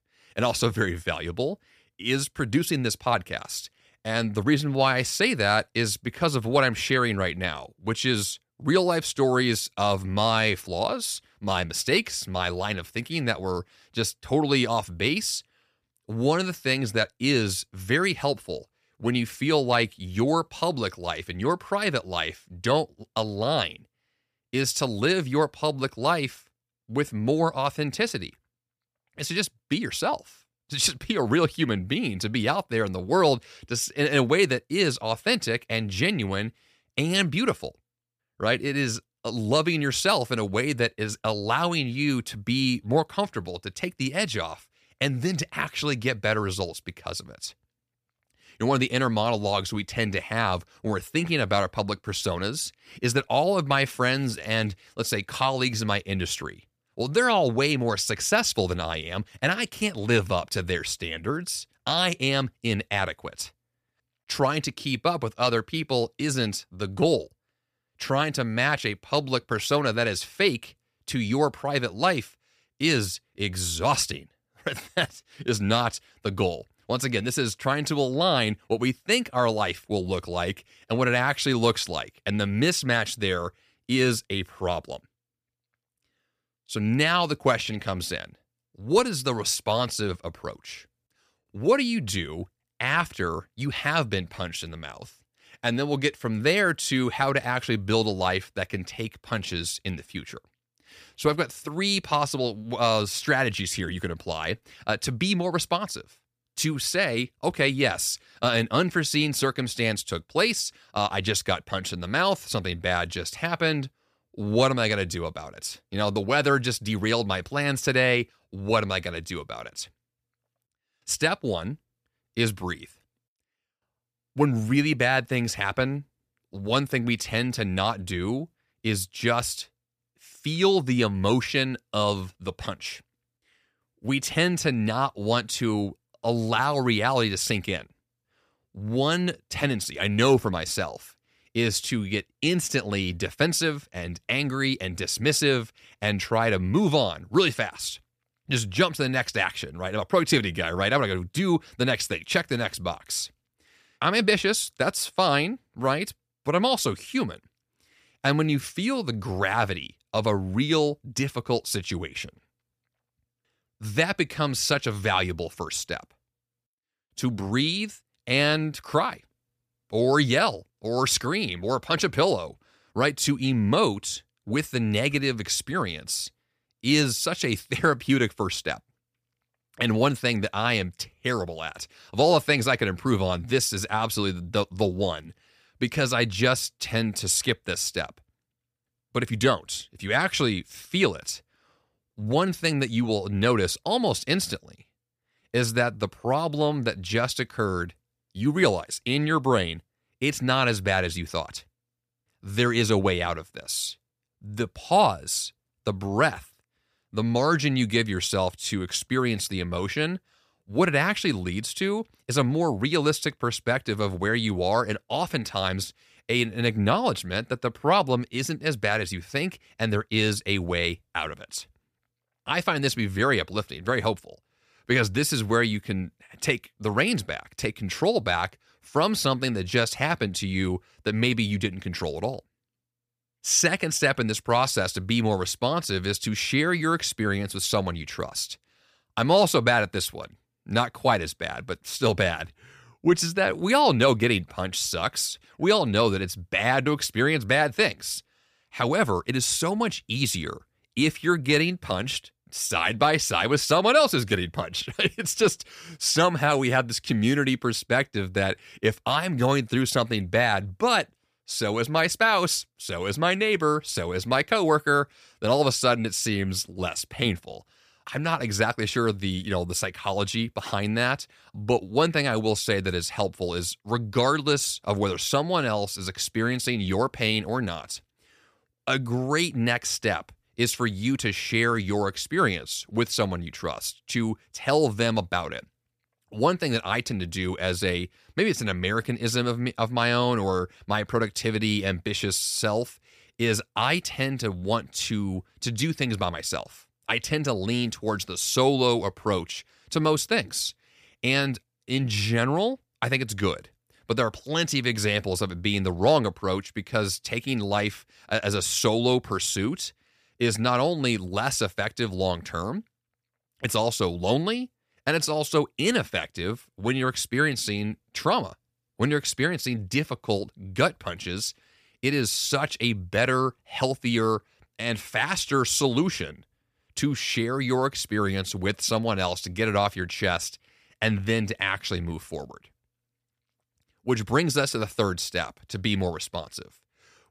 and also very valuable is producing this podcast. And the reason why I say that is because of what I'm sharing right now, which is real life stories of my flaws, my mistakes, my line of thinking that were just totally off base. One of the things that is very helpful when you feel like your public life and your private life don't align is to live your public life with more authenticity and to so just be yourself. To just be a real human being, to be out there in the world just in a way that is authentic and genuine and beautiful, right? It is loving yourself in a way that is allowing you to be more comfortable, to take the edge off, and then to actually get better results because of it. And one of the inner monologues we tend to have when we're thinking about our public personas is that all of my friends and, let's say, colleagues in my industry, well, they're all way more successful than I am, and I can't live up to their standards. I am inadequate. Trying to keep up with other people isn't the goal. Trying to match a public persona that is fake to your private life is exhausting. that is not the goal. Once again, this is trying to align what we think our life will look like and what it actually looks like. And the mismatch there is a problem. So now the question comes in. What is the responsive approach? What do you do after you have been punched in the mouth? And then we'll get from there to how to actually build a life that can take punches in the future. So I've got three possible uh, strategies here you can apply uh, to be more responsive, to say, okay, yes, uh, an unforeseen circumstance took place. Uh, I just got punched in the mouth. Something bad just happened. What am I going to do about it? You know, the weather just derailed my plans today. What am I going to do about it? Step one is breathe. When really bad things happen, one thing we tend to not do is just feel the emotion of the punch. We tend to not want to allow reality to sink in. One tendency I know for myself is to get instantly defensive and angry and dismissive and try to move on really fast just jump to the next action right i'm a productivity guy right i'm going to do the next thing check the next box i'm ambitious that's fine right but i'm also human and when you feel the gravity of a real difficult situation that becomes such a valuable first step to breathe and cry or yell or scream or punch a pillow, right? To emote with the negative experience is such a therapeutic first step. And one thing that I am terrible at. Of all the things I could improve on, this is absolutely the the, the one because I just tend to skip this step. But if you don't, if you actually feel it, one thing that you will notice almost instantly is that the problem that just occurred, you realize in your brain. It's not as bad as you thought. There is a way out of this. The pause, the breath, the margin you give yourself to experience the emotion, what it actually leads to is a more realistic perspective of where you are, and oftentimes an acknowledgement that the problem isn't as bad as you think, and there is a way out of it. I find this to be very uplifting, very hopeful. Because this is where you can take the reins back, take control back from something that just happened to you that maybe you didn't control at all. Second step in this process to be more responsive is to share your experience with someone you trust. I'm also bad at this one, not quite as bad, but still bad, which is that we all know getting punched sucks. We all know that it's bad to experience bad things. However, it is so much easier if you're getting punched. Side by side with someone else's getting punched. It's just somehow we have this community perspective that if I'm going through something bad, but so is my spouse, so is my neighbor, so is my coworker, then all of a sudden it seems less painful. I'm not exactly sure the, you know, the psychology behind that, but one thing I will say that is helpful is regardless of whether someone else is experiencing your pain or not, a great next step is for you to share your experience with someone you trust to tell them about it. One thing that I tend to do as a maybe it's an americanism of me, of my own or my productivity ambitious self is I tend to want to to do things by myself. I tend to lean towards the solo approach to most things. And in general, I think it's good. But there are plenty of examples of it being the wrong approach because taking life as a solo pursuit is not only less effective long term, it's also lonely and it's also ineffective when you're experiencing trauma, when you're experiencing difficult gut punches. It is such a better, healthier, and faster solution to share your experience with someone else to get it off your chest and then to actually move forward. Which brings us to the third step to be more responsive,